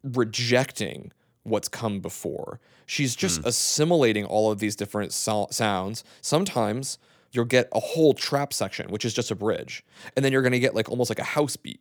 rejecting what's come before; she's just mm. assimilating all of these different so- sounds. Sometimes you'll get a whole trap section, which is just a bridge, and then you're going to get like almost like a house beat